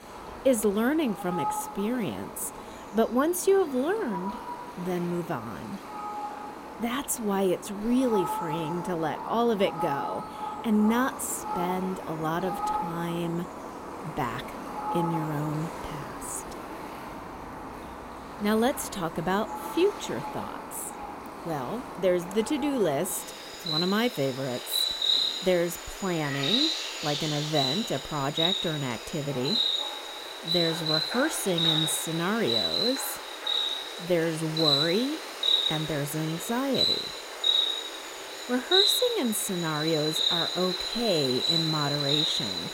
is learning from experience. But once you have learned, then move on. That's why it's really freeing to let all of it go and not spend a lot of time back. In your own past. Now let's talk about future thoughts. Well, there's the to do list, it's one of my favorites. There's planning, like an event, a project, or an activity. There's rehearsing in scenarios. There's worry, and there's anxiety. Rehearsing and scenarios are okay in moderation.